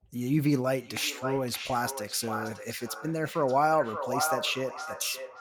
the UV light destroys plastic. So, if, if it's been there for a while, replace that shit. It's